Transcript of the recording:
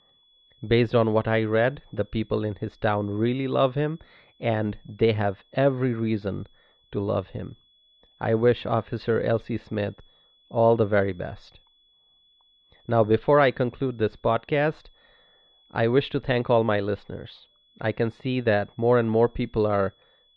Based on what I read, the people in his town really love him, and they have every reason to love him. I wish Officer Elsie Smith all the very best. Now, before I conclude this podcast, I wish to thank all my listeners. I can see that more and more people are